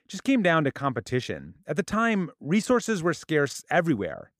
just came down to competition. At the time, resources were scarce everywhere.